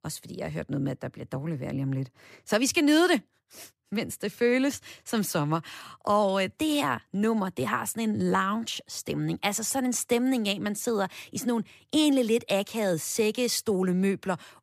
Også fordi jeg har hørt noget med, at der bliver dårligt værre om lidt. Så vi skal nyde det! Mens det føles som sommer. Og det her nummer, det har sådan en lounge-stemning. Altså sådan en stemning af, at man sidder i sådan nogle egentlig lidt akavede sækkestolemøbler